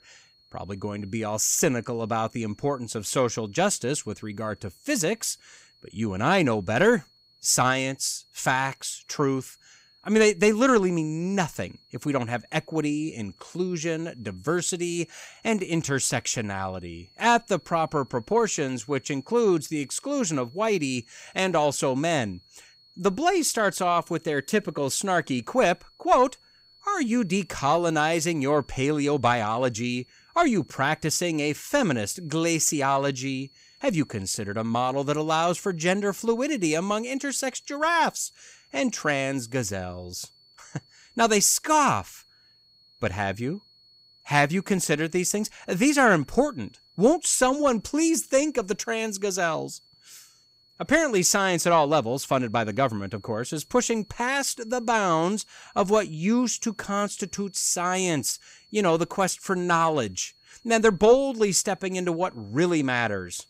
probably going to be all cynical about the importance of social justice with regard to physics, but you and I know better. Science, facts, truth i mean they, they literally mean nothing if we don't have equity inclusion diversity and intersectionality at the proper proportions which includes the exclusion of whitey and also men. the blaze starts off with their typical snarky quip quote are you decolonizing your paleobiology are you practicing a feminist glaciology. Have you considered a model that allows for gender fluidity among intersex giraffes and trans gazelles? now they scoff, but have you? Have you considered these things? These are important. Won't someone please think of the trans gazelles? Apparently, science at all levels, funded by the government, of course, is pushing past the bounds of what used to constitute science you know, the quest for knowledge. And they're boldly stepping into what really matters.